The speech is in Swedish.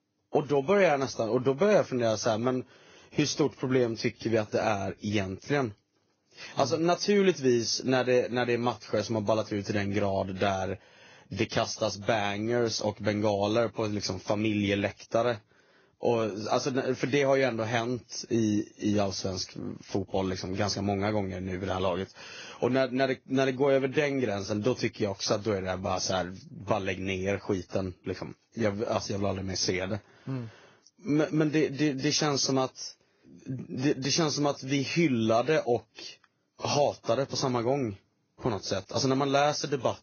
Och då börjar jag, nästan, och då börjar jag fundera så här... Men hur stort problem tycker vi att det är egentligen? Mm. Alltså Naturligtvis när det, när det är matcher som har ballat ut till den grad där det kastas bangers och bengaler på liksom, familjeläktare... Och, alltså, för det har ju ändå hänt i, i allsvensk fotboll liksom, ganska många gånger nu. I det här laget och när, när, det, när det går över den gränsen då tycker jag också att då är det bara så här, bara lägg ner skiten. Liksom. Jag, alltså, jag vill aldrig mer se det. Mm. Men, men det, det, det känns som att det, det känns som att vi hyllade och hatade på samma gång. på något sätt. något Alltså När man läser